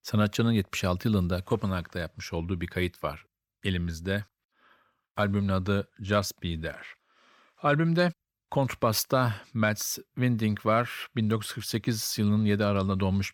Sanatçının 76 yılında Kopenhag'da yapmış olduğu bir kayıt var elimizde. Albümün adı Just Be There. Albümde Kontrbasta Mats Winding var. 1948 yılının 7 Aralık'ta doğmuş